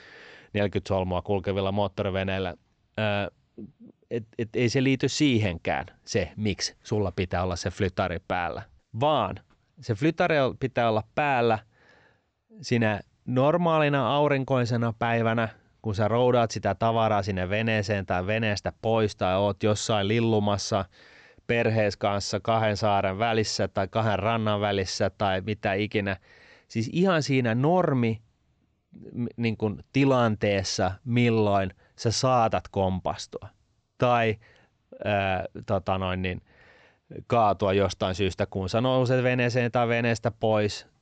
40 solmoa kulkevilla moottoriveneillä et, et, et, ei se liity siihenkään se, miksi sulla pitää olla se flytari päällä, vaan se flytari pitää olla päällä sinä normaalina aurinkoisena päivänä, kun sä roudaat sitä tavaraa sinne veneeseen tai veneestä pois tai oot jossain lillumassa perheessä kanssa kahden saaren välissä tai kahden rannan välissä tai mitä ikinä. Siis ihan siinä normi niin tilanteessa, milloin sä saatat kompastua tai ää, tota noin, niin, kaatua jostain syystä, kun sä nouset veneeseen tai veneestä pois